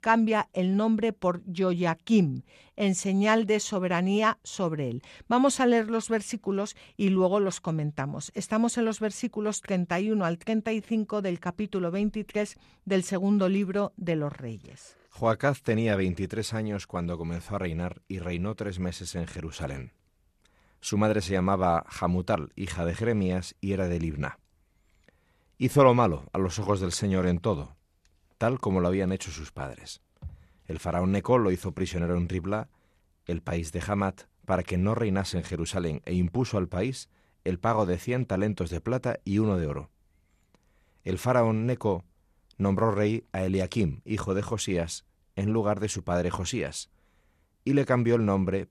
cambia el nombre por joaquim en señal de soberanía sobre él. Vamos a leer los versículos y luego los comentamos. Estamos en los versículos 31 al 35 del capítulo 23 del segundo libro de los Reyes. Joacaz tenía 23 años cuando comenzó a reinar y reinó tres meses en Jerusalén. Su madre se llamaba Jamutal, hija de Jeremías, y era de Libna. Hizo lo malo a los ojos del Señor en todo. Tal como lo habían hecho sus padres. El faraón Neco lo hizo prisionero en tripla el país de Hamat, para que no reinase en Jerusalén e impuso al país el pago de 100 talentos de plata y uno de oro. El faraón Neco nombró rey a Eliaquim, hijo de Josías, en lugar de su padre Josías, y le cambió el nombre